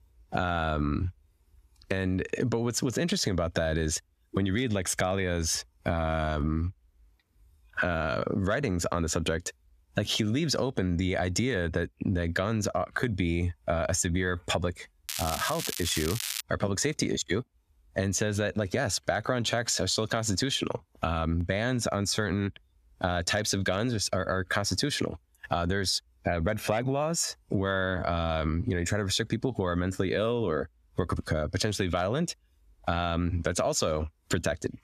um, and, but what's, what's interesting about that is when you read like Scalia's, um, uh, writings on the subject, like he leaves open the idea that, that guns ought, could be uh, a severe public, uh, health issue or public safety issue and says that like, yes, background checks are still constitutional, um, bans on certain, uh, types of guns are, are constitutional. Uh, there's. Uh, red flag laws where um, you, know, you try to restrict people who are mentally ill or, or potentially violent, um, that's also protected.